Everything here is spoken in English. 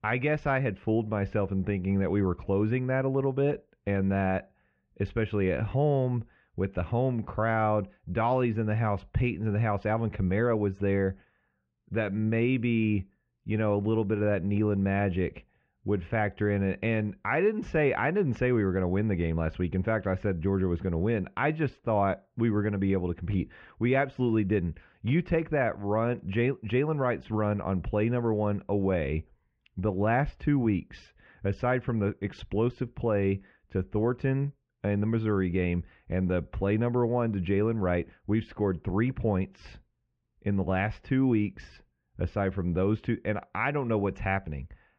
I guess I had fooled myself in thinking that we were closing that a little bit. And that, especially at home with the home crowd, Dolly's in the house, Peyton's in the house, Alvin Kamara was there, that maybe, you know, a little bit of that Nealon magic would factor in it and i didn't say i didn't say we were going to win the game last week in fact i said georgia was going to win i just thought we were going to be able to compete we absolutely didn't you take that run jalen wright's run on play number one away the last two weeks aside from the explosive play to thornton in the missouri game and the play number one to jalen wright we've scored three points in the last two weeks aside from those two and i don't know what's happening